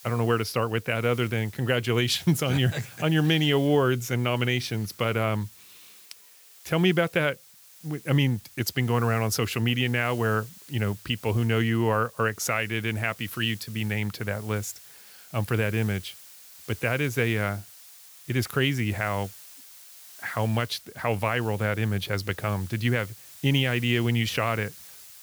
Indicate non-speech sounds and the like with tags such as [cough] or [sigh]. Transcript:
I don't know where to start with that, other than congratulations on your [laughs] on your many awards and nominations. But um, tell me about that. I mean, it's been going around on social media now, where you know people who know you are are excited and happy for you to be named to that list um, for that image. But that is a uh, it is crazy how how much how viral that image has become. Did you have any idea when you shot it?